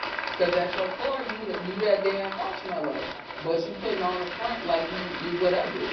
at your core you that you that damn marshmallow, but you putting on a front like you you whatever.